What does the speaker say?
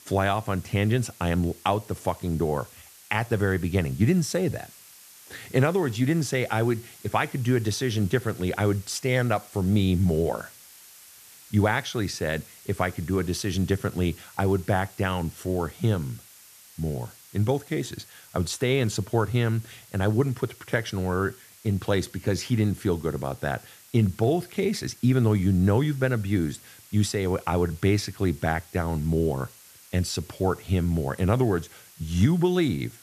fly off on tangents, I am out the fucking door at the very beginning. You didn't say that. In other words, you didn't say I would if I could do a decision differently, I would stand up for me more. You actually said if I could do a decision differently, I would back down for him more. In both cases, I would stay and support him and I wouldn't put the protection order in place because he didn't feel good about that. In both cases, even though you know you've been abused, you say, I would basically back down more and support him more. In other words, you believe,